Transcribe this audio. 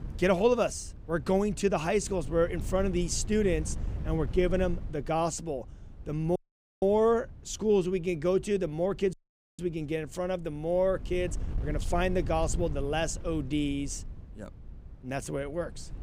Get a hold of us. We're going to the high schools. We're in front of these students and we're giving them the gospel. The more schools we can go to, the more kids we can get in front of, the more kids are going to find the gospel, the less ODs. And that's the way it works.